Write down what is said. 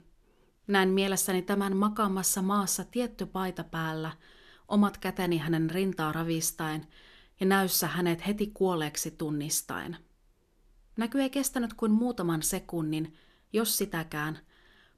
Näin mielessäni tämän makaamassa maassa tietty paita päällä, omat käteni hänen rintaa ravistaen ja näyssä hänet heti kuoleeksi tunnistaen. Näky ei kestänyt kuin muutaman sekunnin, jos sitäkään,